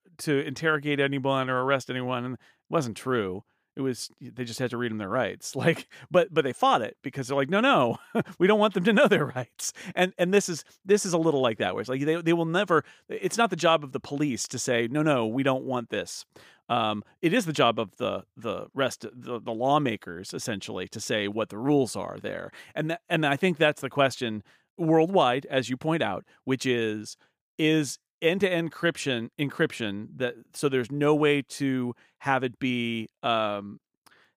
to interrogate anyone or arrest anyone and it wasn't true it was, they just had to read them their rights. Like, but, but they fought it because they're like, no, no, we don't want them to know their rights. And, and this is, this is a little like that where it's like, they they will never, it's not the job of the police to say, no, no, we don't want this. Um, it is the job of the, the rest of the, the lawmakers essentially to say what the rules are there. And, th- and I think that's the question worldwide, as you point out, which is, is, End-to-end encryption, encryption that so there's no way to have it be um,